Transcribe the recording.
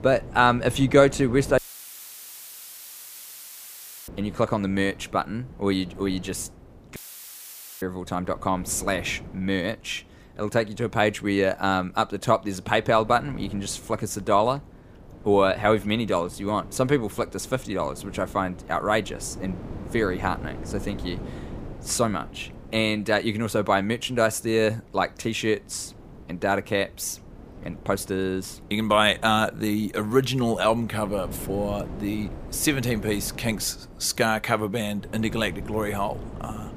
But um, if you go to West you click on the merch button, or you, or you just go Idea of All slash merch, it'll take you to a page where um, up the top there's a PayPal button where you can just flick us a dollar. Or however many dollars you want. Some people flicked us $50, which I find outrageous and very heartening. So thank you so much. And uh, you can also buy merchandise there, like t shirts and data caps and posters. You can buy uh, the original album cover for the 17 piece kinks Scar cover band, Intergalactic Glory Hole. Uh,